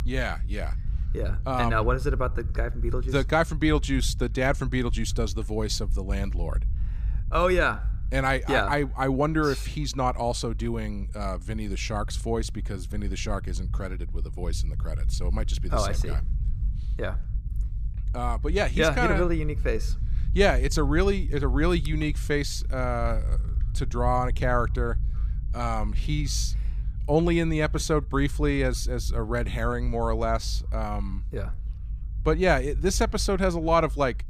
Yeah, yeah. Yeah. Um, and uh, what is it about the guy from Beetlejuice? The guy from Beetlejuice, the dad from Beetlejuice, does the voice of the landlord. Oh, yeah. And I yeah. I, I, I wonder if he's not also doing uh, Vinny the Shark's voice because Vinny the Shark isn't credited with a voice in the credits. So it might just be the oh, same guy yeah uh, but yeah he's got yeah, he a really unique face yeah it's a really it's a really unique face uh, to draw on a character um he's only in the episode briefly as as a red herring more or less um yeah but yeah it, this episode has a lot of like